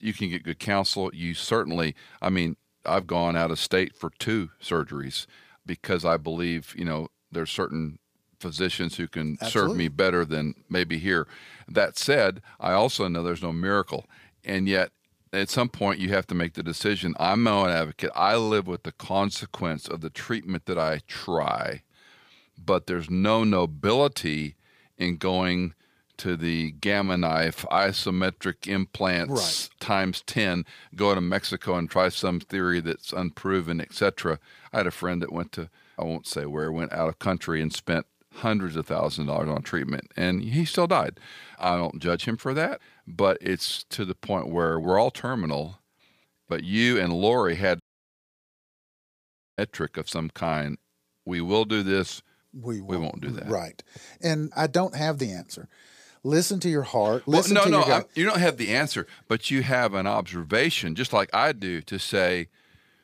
you can get good counsel. You certainly. I mean, I've gone out of state for two surgeries. Because I believe, you know, there's certain physicians who can Absolutely. serve me better than maybe here. That said, I also know there's no miracle, and yet at some point you have to make the decision. I'm an advocate. I live with the consequence of the treatment that I try, but there's no nobility in going. To the gamma knife isometric implants right. times 10, go to Mexico and try some theory that's unproven, et cetera. I had a friend that went to, I won't say where, went out of country and spent hundreds of thousands of dollars on treatment, and he still died. I don't judge him for that, but it's to the point where we're all terminal, but you and Lori had metric of some kind. We will do this, we won't, we won't do that. Right. And I don't have the answer. Listen to your heart. Listen well, no, to your No, no, you don't have the answer, but you have an observation just like I do to say